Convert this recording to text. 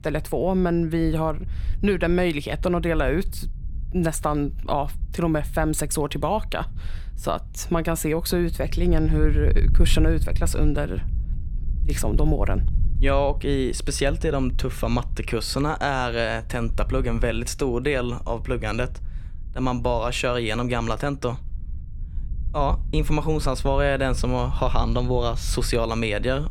eller två, men vi har nu den möjligheten att dela ut nästan, ja, till och med fem, sex år tillbaka. Så att man kan se också utvecklingen, hur kurserna utvecklas under liksom, de åren. Ja, och i, speciellt i de tuffa mattekurserna är eh, tentaplugg en väldigt stor del av pluggandet, där man bara kör igenom gamla tentor. Ja Informationsansvarig är den som har hand om våra sociala medier